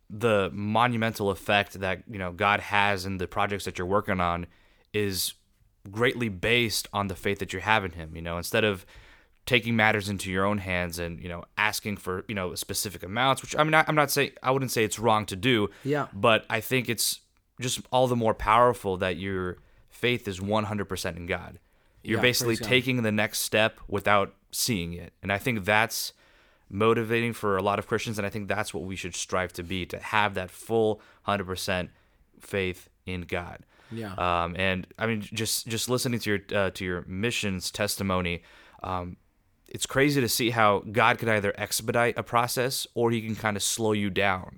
the monumental effect that you know God has in the projects that you're working on is greatly based on the faith that you have in him you know instead of taking matters into your own hands and you know asking for you know specific amounts which i mean I, i'm not saying i wouldn't say it's wrong to do yeah but i think it's just all the more powerful that your faith is 100% in god you're yeah, basically god. taking the next step without seeing it and i think that's motivating for a lot of christians and i think that's what we should strive to be to have that full 100% faith in God. Yeah. Um and I mean just just listening to your uh, to your missions testimony um it's crazy to see how God can either expedite a process or he can kind of slow you down.